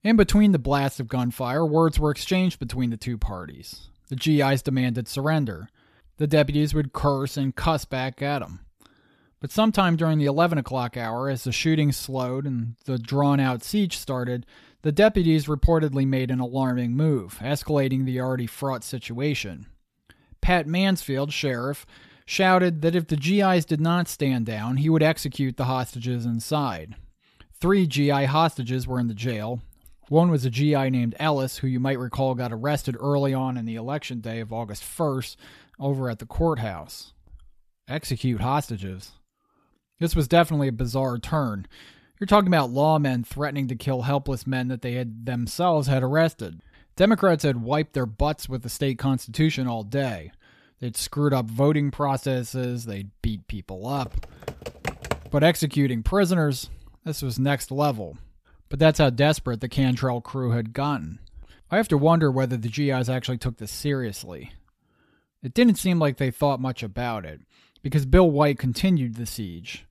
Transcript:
In between the blasts of gunfire, words were exchanged between the two parties. The GIs demanded surrender. The deputies would curse and cuss back at him. But sometime during the eleven o'clock hour, as the shooting slowed and the drawn out siege started, the deputies reportedly made an alarming move, escalating the already fraught situation. Pat Mansfield, sheriff, shouted that if the GIs did not stand down, he would execute the hostages inside. Three GI hostages were in the jail. One was a GI named Ellis, who you might recall got arrested early on in the election day of August 1st over at the courthouse. Execute hostages. This was definitely a bizarre turn. You're talking about lawmen threatening to kill helpless men that they had themselves had arrested. Democrats had wiped their butts with the state constitution all day. They'd screwed up voting processes, they'd beat people up. But executing prisoners, this was next level. But that's how desperate the Cantrell crew had gotten. I have to wonder whether the GIs actually took this seriously. It didn't seem like they thought much about it, because Bill White continued the siege